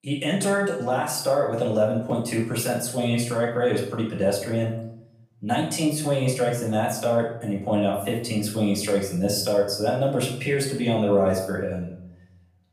he entered last start with an 11.2 percent swinging strike rate. It was pretty pedestrian. 19 swinging strikes in that start, and he pointed out 15 swinging strikes in this start. So that number appears to be on the rise for him,